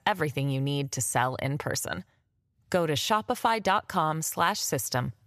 everything you need to sell in person. Go to Shopify.com slash system